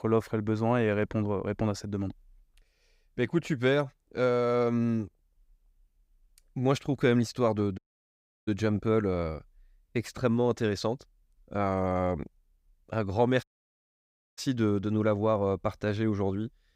l'offre et le besoin et répondre, répondre à cette demande. Bah écoute super. Euh... Moi, je trouve quand même l'histoire de, de Jumple euh, extrêmement intéressante. Euh, un grand merci de, de nous l'avoir partagé aujourd'hui.